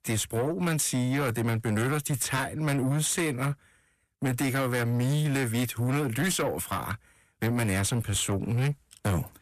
det sprog, man siger, og det, man benytter, de tegn, man udsender. Men det kan jo være milevidt, hundrede lys fra, hvem man er som person, ikke? Jo. Oh.